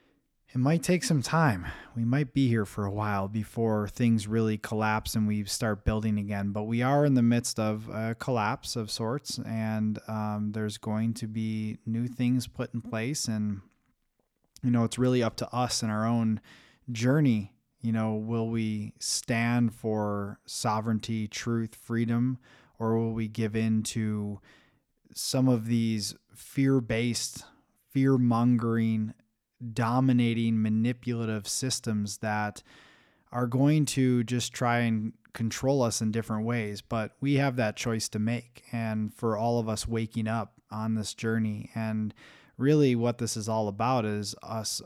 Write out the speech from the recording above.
it might take some time. We might be here for a while before things really collapse and we start building again. But we are in the midst of a collapse of sorts. And um, there's going to be new things put in place. And, you know, it's really up to us and our own journey. You know, will we stand for sovereignty, truth, freedom? Or will we give in to some of these fear based, fear mongering, dominating, manipulative systems that are going to just try and control us in different ways? But we have that choice to make. And for all of us waking up on this journey, and really what this is all about is us